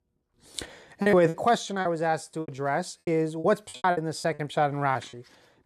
Anyway, the question I was asked to address is what's pshat in the second shot in Rashi. I